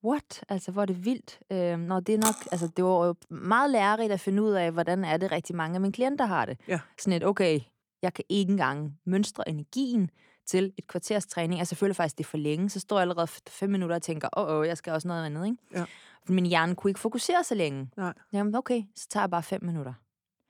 what? Altså, hvor er det vildt? Øhm, nå, det er nok... Altså, det var jo meget lærerigt at finde ud af, hvordan er det rigtig mange af mine klienter har det. Ja. Sådan et, okay, jeg kan ikke engang mønstre energien til et kvarterstræning. træning. Altså, jeg føler faktisk, det er for længe. Så står jeg allerede fem minutter og tænker, åh, oh, oh, jeg skal også noget andet, ikke? Ja. Min hjerne kunne ikke fokusere så længe. Nej. Jamen, okay, så tager jeg bare fem minutter.